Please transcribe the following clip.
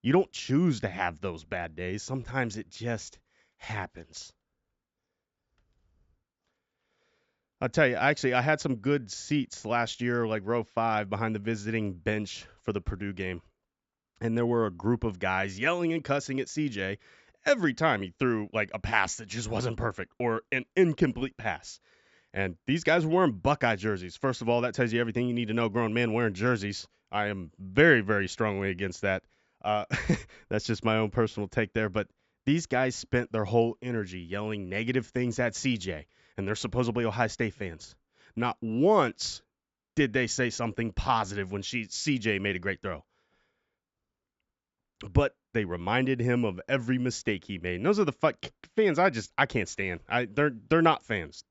You don't choose to have those bad days. Sometimes it just happens. I'll tell you, actually I had some good seats last year like row 5 behind the visiting bench for the Purdue game. And there were a group of guys yelling and cussing at CJ every time he threw like a pass that just wasn't perfect or an incomplete pass. And these guys were wearing Buckeye jerseys. First of all, that tells you everything you need to know. Grown men wearing jerseys. I am very, very strongly against that. Uh, that's just my own personal take there. But these guys spent their whole energy yelling negative things at CJ, and they're supposedly Ohio State fans. Not once did they say something positive when she CJ made a great throw. But. They reminded him of every mistake he made. And those are the fu- fans. I just I can't stand. I, they're, they're not fans.